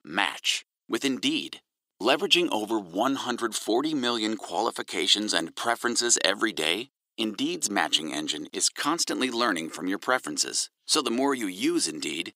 Match with Indeed. Leveraging over 140 million qualifications and preferences every day, Indeed's matching engine is constantly learning from your preferences. So the more you use Indeed,